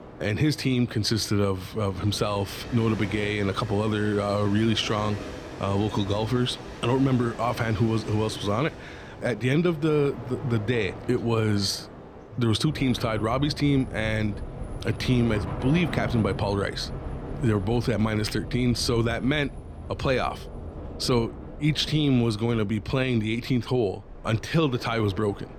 And his team consisted of, of himself, Nota Begay, and a couple other uh, really strong uh, local golfers. I don't remember offhand who, was, who else was on it. At the end of the, the, the day, it was there was two teams tied, Robbie's team and a team, I believe, captained by Paul Rice. They were both at-13, so that meant a playoff. So each team was going to be playing the 18th hole until the tie was broken.